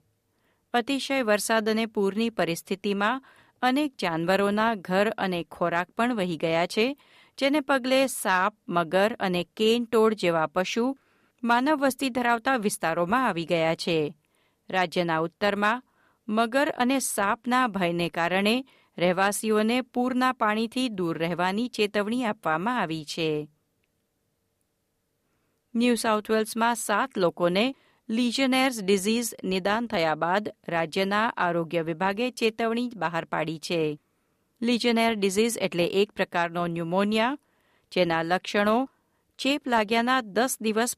અતિશય વરસાદ અને પૂરની પરિસ્થિતિમાં અનેક જાનવરોના ઘર અને ખોરાક પણ વહી ગયા છે જેને પગલે સાપ મગર અને કેન ટોળ જેવા પશુ માનવ વસ્તી ધરાવતા વિસ્તારોમાં આવી ગયા છે રાજ્યના ઉત્તરમાં મગર અને સાપના ભયને કારણે રહેવાસીઓને પૂરના પાણીથી દૂર રહેવાની ચેતવણી આપવામાં આવી છે ન્યૂ સાઉથવેલ્સમાં સાત લોકોને લીજનેર્ઝ ડિઝીઝ નિદાન થયા બાદ રાજ્યના આરોગ્ય વિભાગે ચેતવણી બહાર પાડી છે લીજનેર ડીઝીઝ એટલે એક પ્રકારનો ન્યુમોનિયા જેના લક્ષણો ચેપ લાગ્યાના દસ દિવસ